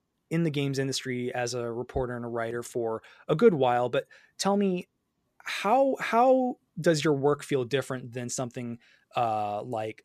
in the games industry as a reporter and a writer for a good while but tell me how how does your work feel different than something uh like